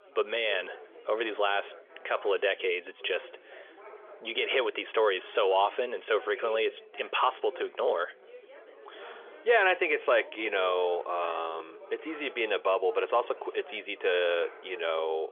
But man, over these last couple of decades, it's just you get hit with these stories so often and so frequently, it's impossible to ignore. Yeah, and I think it's like you know, um, it's easy to be in a bubble, but it's also it's easy to you know